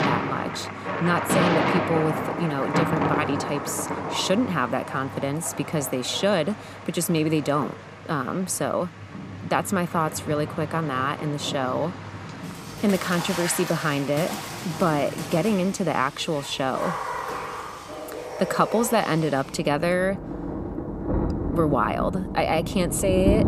that much not saying that people with you know different body types shouldn't have that confidence because they should but just maybe they don't um, so that's my thoughts really quick on that and the show and the controversy behind it but getting into the actual show the couples that ended up together were wild I, I can't say